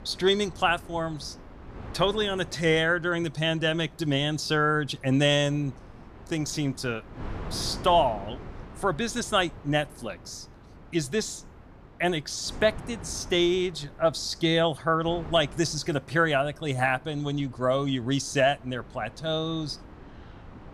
streaming platforms. Totally on a tear during the pandemic, demand surge, and then things seem to stall. For a business like Netflix, is this an expected stage of scale hurdle? Like this is going to periodically happen when you grow, you reset, and there are plateaus?